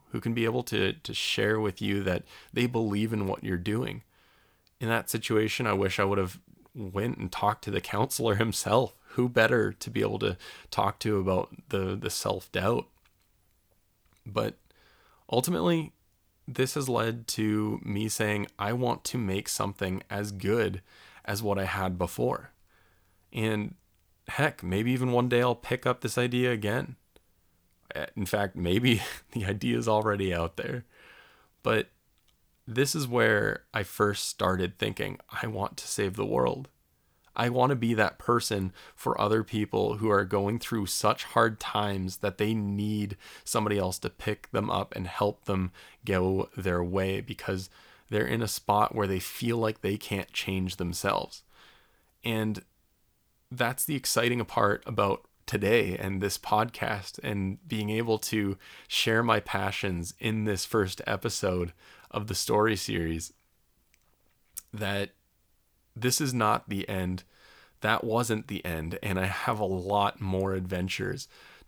who can be able to, to share with you that they believe in what you're doing. In that situation, I wish I would have went and talked to the counselor himself. Who better to be able to talk to about the, the self-doubt? But ultimately, this has led to me saying I want to make something as good as what I had before. And heck, maybe even one day I'll pick up this idea again. In fact, maybe the idea is already out there. But this is where I first started thinking I want to save the world. I want to be that person for other people who are going through such hard times that they need somebody else to pick them up and help them go their way because they're in a spot where they feel like they can't change themselves. And that's the exciting part about today and this podcast and being able to share my passions in this first episode. Of the story series, that this is not the end. That wasn't the end. And I have a lot more adventures